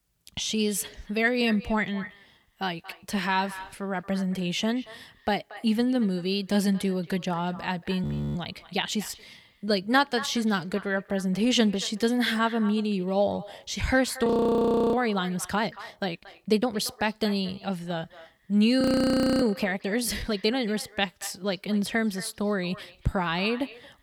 she's very important like to have for representation but even the movie doesn't do a good job at being like yeah she's like not that she's not good representation but she doesn't have a meaty role she her storyline was cut like they don't respect any of the new characters like they don't respect like in terms of story pride